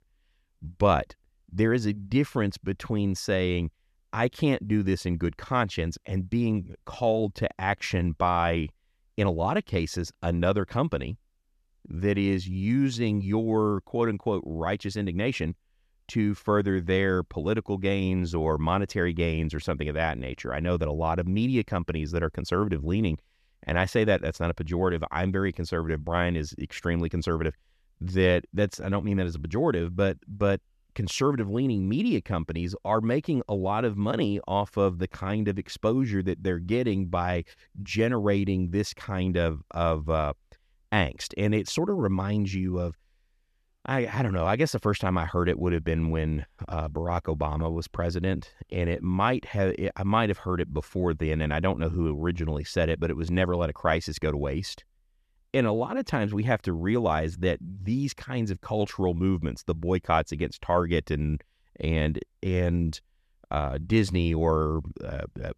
But there is a difference between saying I can't do this in good conscience and being called to action by. In a lot of cases, another company that is using your quote unquote righteous indignation to further their political gains or monetary gains or something of that nature. I know that a lot of media companies that are conservative leaning, and I say that that's not a pejorative. I'm very conservative. Brian is extremely conservative. That that's I don't mean that as a pejorative, but but Conservative leaning media companies are making a lot of money off of the kind of exposure that they're getting by generating this kind of, of uh, angst. And it sort of reminds you of I, I don't know. I guess the first time I heard it would have been when uh, Barack Obama was president. And it might have, it, I might have heard it before then. And I don't know who originally said it, but it was never let a crisis go to waste. And a lot of times we have to realize that these kinds of cultural movements, the boycotts against target and and and uh, Disney or